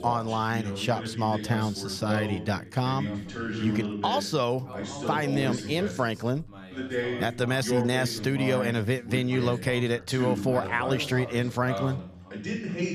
online at shopsmalltownsociety.com you can also Find them in Franklin at the Messy Nest Studio and Event Venue located at 204 Alley Street in Franklin.